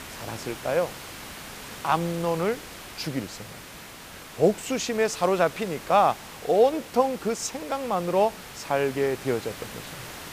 살았을까요? 암론을 죽일 생각. 복수심에 사로잡히니까 온통 그 생각만으로 살게 되어졌던 것입니다.